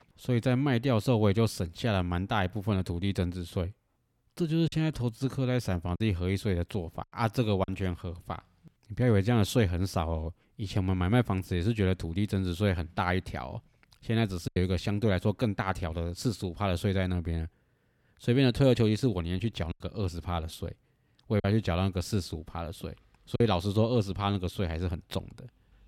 ，所以在卖掉的时候，我也就省下了蛮大一部分的土地增值税。这就是现在投资客在散房地合一税的做法啊，这个完全合法。你不要以为这样的税很少哦，以前我们买卖房子也是觉得土地增值税很大一条、哦，现在只是有一个相对来说更大条的四十五趴的税在那边。随便的退而求其次，我宁愿去缴那个二十趴的税，我也不要去缴那个四十五趴的税。所以老实说，二十趴那个税还是很重的。